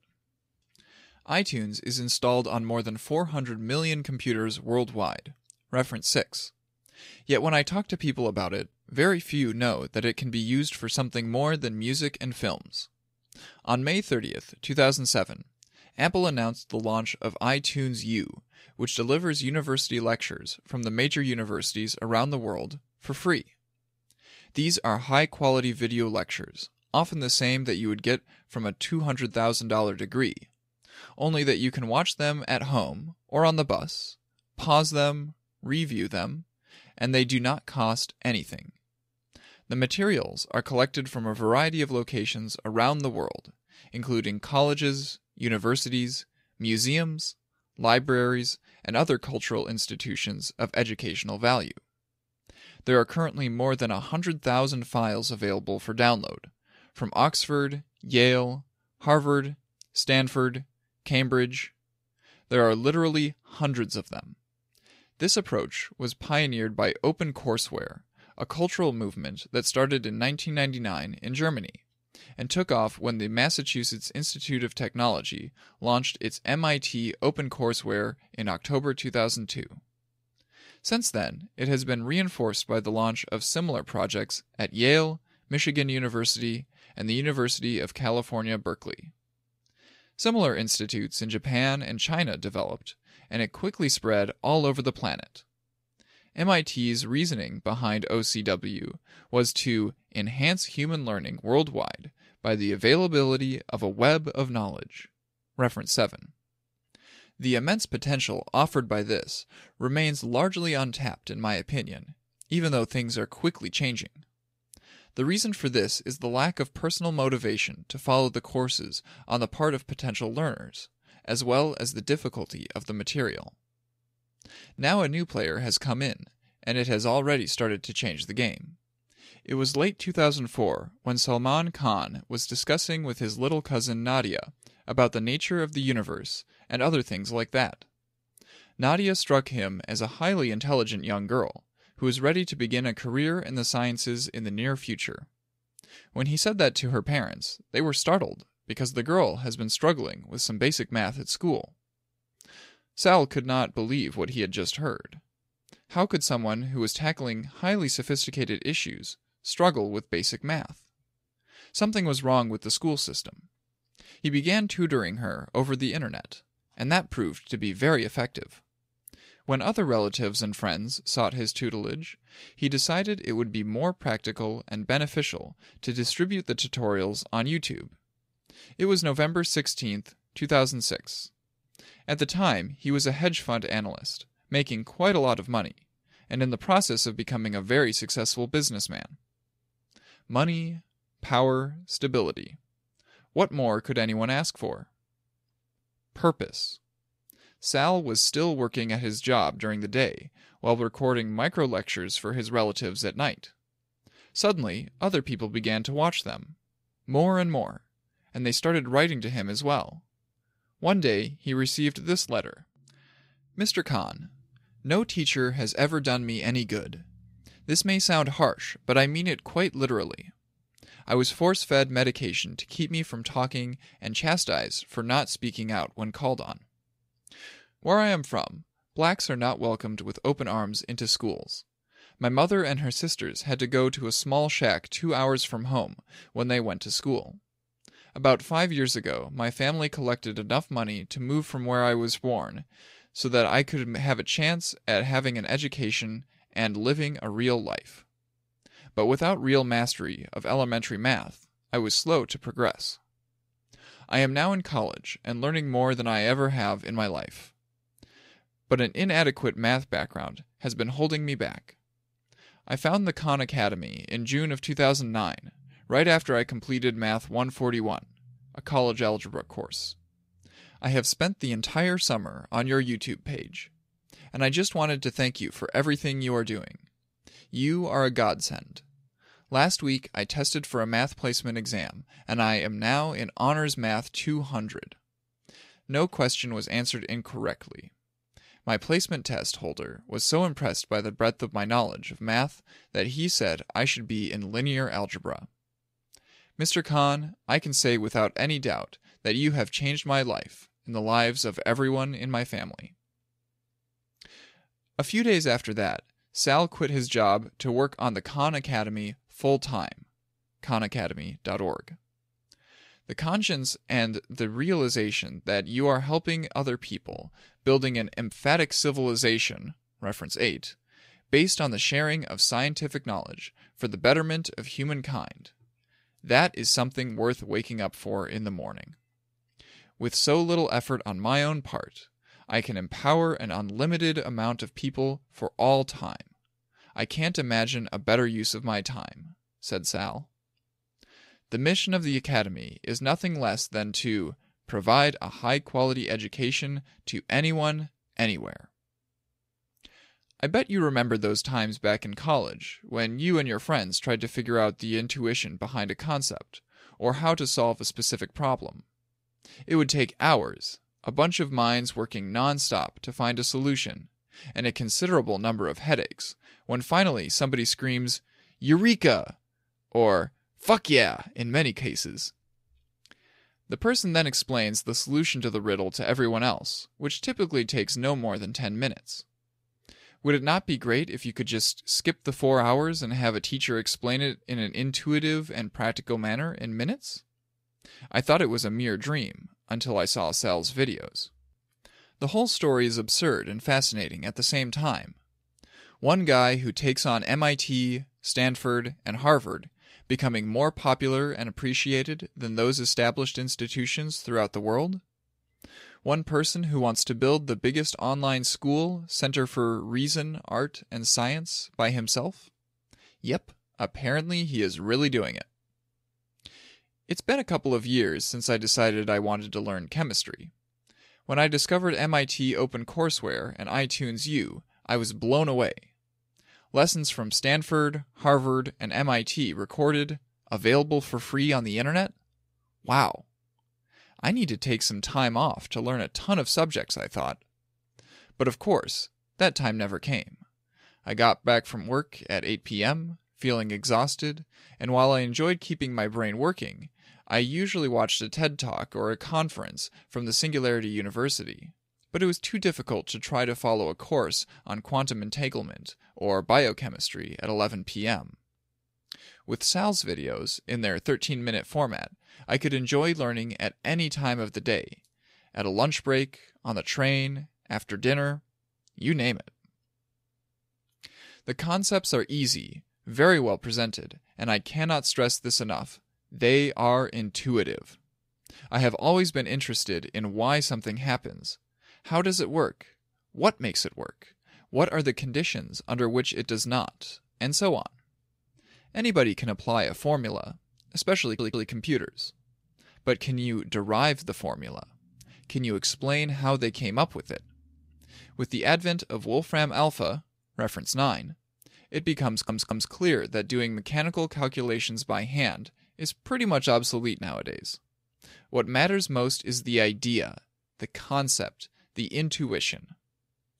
iTunes is installed on more than 400 million computers worldwide reference 6 Yet when I talk to people about it very few know that it can be used for something more than music and films On May 30th, 2007, Apple announced the launch of iTunes U, which delivers university lectures from the major universities around the world for free. These are high-quality video lectures, often the same that you would get from a $200,000 degree, only that you can watch them at home or on the bus. Pause them Review them, and they do not cost anything. The materials are collected from a variety of locations around the world, including colleges, universities, museums, libraries, and other cultural institutions of educational value. There are currently more than 100,000 files available for download from Oxford, Yale, Harvard, Stanford, Cambridge. There are literally hundreds of them. This approach was pioneered by OpenCourseWare, a cultural movement that started in 1999 in Germany and took off when the Massachusetts Institute of Technology launched its MIT OpenCourseWare in October 2002. Since then, it has been reinforced by the launch of similar projects at Yale, Michigan University, and the University of California, Berkeley. Similar institutes in Japan and China developed. And it quickly spread all over the planet. MIT's reasoning behind OCW was to enhance human learning worldwide by the availability of a web of knowledge. Reference 7. The immense potential offered by this remains largely untapped, in my opinion, even though things are quickly changing. The reason for this is the lack of personal motivation to follow the courses on the part of potential learners. As well as the difficulty of the material. Now a new player has come in, and it has already started to change the game. It was late 2004 when Salman Khan was discussing with his little cousin Nadia about the nature of the universe and other things like that. Nadia struck him as a highly intelligent young girl who was ready to begin a career in the sciences in the near future. When he said that to her parents, they were startled. Because the girl has been struggling with some basic math at school. Sal could not believe what he had just heard. How could someone who was tackling highly sophisticated issues struggle with basic math? Something was wrong with the school system. He began tutoring her over the internet, and that proved to be very effective. When other relatives and friends sought his tutelage, he decided it would be more practical and beneficial to distribute the tutorials on YouTube. It was November 16th, 2006. At the time, he was a hedge fund analyst, making quite a lot of money, and in the process of becoming a very successful businessman. Money, power, stability. What more could anyone ask for? Purpose Sal was still working at his job during the day while recording micro lectures for his relatives at night. Suddenly, other people began to watch them. More and more. And they started writing to him as well. One day he received this letter Mr. Khan, no teacher has ever done me any good. This may sound harsh, but I mean it quite literally. I was force fed medication to keep me from talking and chastised for not speaking out when called on. Where I am from, blacks are not welcomed with open arms into schools. My mother and her sisters had to go to a small shack two hours from home when they went to school. About five years ago, my family collected enough money to move from where I was born so that I could have a chance at having an education and living a real life. But without real mastery of elementary math, I was slow to progress. I am now in college and learning more than I ever have in my life. But an inadequate math background has been holding me back. I found the Khan Academy in June of 2009. Right after I completed Math 141, a college algebra course. I have spent the entire summer on your YouTube page, and I just wanted to thank you for everything you are doing. You are a godsend. Last week I tested for a math placement exam, and I am now in Honors Math 200. No question was answered incorrectly. My placement test holder was so impressed by the breadth of my knowledge of math that he said I should be in linear algebra. Mr. Khan, I can say without any doubt that you have changed my life and the lives of everyone in my family. A few days after that, Sal quit his job to work on the Khan Academy full time. The conscience and the realization that you are helping other people, building an emphatic civilization. Reference eight, based on the sharing of scientific knowledge for the betterment of humankind. That is something worth waking up for in the morning. With so little effort on my own part, I can empower an unlimited amount of people for all time. I can't imagine a better use of my time, said Sal. The mission of the Academy is nothing less than to provide a high quality education to anyone, anywhere. I bet you remember those times back in college when you and your friends tried to figure out the intuition behind a concept, or how to solve a specific problem. It would take hours, a bunch of minds working non-stop to find a solution, and a considerable number of headaches when finally somebody screams, Eureka! or Fuck yeah! in many cases. The person then explains the solution to the riddle to everyone else, which typically takes no more than ten minutes. Would it not be great if you could just skip the four hours and have a teacher explain it in an intuitive and practical manner in minutes? I thought it was a mere dream until I saw Sal's videos. The whole story is absurd and fascinating at the same time. One guy who takes on MIT, Stanford, and Harvard becoming more popular and appreciated than those established institutions throughout the world. One person who wants to build the biggest online school, Center for Reason, Art, and Science, by himself? Yep, apparently he is really doing it. It's been a couple of years since I decided I wanted to learn chemistry. When I discovered MIT OpenCourseWare and iTunes U, I was blown away. Lessons from Stanford, Harvard, and MIT recorded, available for free on the internet? Wow. I need to take some time off to learn a ton of subjects, I thought. But of course, that time never came. I got back from work at 8 p.m., feeling exhausted, and while I enjoyed keeping my brain working, I usually watched a TED talk or a conference from the Singularity University, but it was too difficult to try to follow a course on quantum entanglement or biochemistry at 11 p.m. With Sal's videos in their 13 minute format, I could enjoy learning at any time of the day, at a lunch break, on the train, after dinner, you name it. The concepts are easy, very well presented, and I cannot stress this enough. They are intuitive. I have always been interested in why something happens. How does it work? What makes it work? What are the conditions under which it does not? And so on. Anybody can apply a formula, especially computers. But can you derive the formula? Can you explain how they came up with it? With the advent of Wolfram Alpha, reference 9, it becomes clear that doing mechanical calculations by hand is pretty much obsolete nowadays. What matters most is the idea, the concept, the intuition.